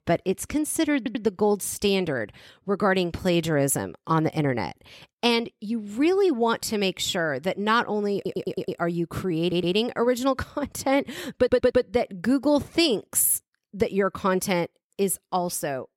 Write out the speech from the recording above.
but it's considered the gold standard regarding plagiarism on the internet and you really want to make sure that not only are you creating original content but that google thinks that your content is also